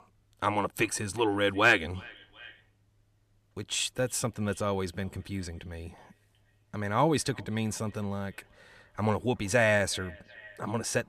I'm gonna fix his little red wagon. Which, that's something that's always been confusing to me. I mean, I always took it to mean something like, I'm gonna whoop his ass or I'm gonna set